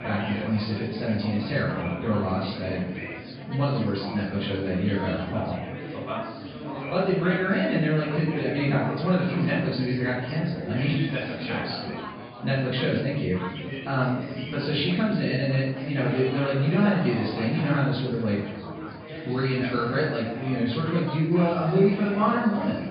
back in 2017. It's terrible, Girl Boss. Uh, one of the worst Netflix shows of that year, if I recall. Oh, wow. But they bring her in and they're like, I mean, it got. it's one of the few Netflix movies that got canceled. I mean, Netflix shows. I, I, Netflix shows. Thank you. Um, but so she comes in and they, you know, they, they're like, you know how to do this thing. You know how to sort of like reinterpret, like, you know, sort of like do a, a movie for the modern woman.